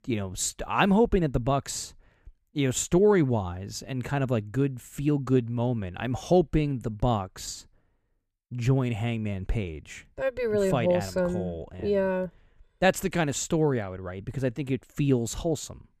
you know st- i'm hoping that the bucks you know story wise and kind of like good feel good moment i'm hoping the bucks join hangman page that would be really fight wholesome. Adam Cole. And yeah that's the kind of story i would write because i think it feels wholesome